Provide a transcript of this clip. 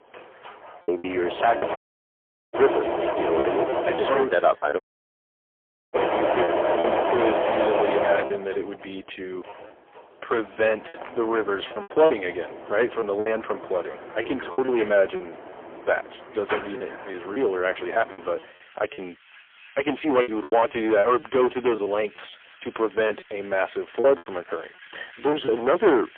Maybe you're sacrificing the river. You know what I mean? I just or, made that up. I don't like you could you could feasibly imagine that it would be to prevent the rivers from flooding again, right? From the land from flooding. I can totally imagine that. Doesn't mean it is real or actually happened, but I can I can see why you would want to do that, or go to those lengths to prevent a massive flood from occurring. There's another.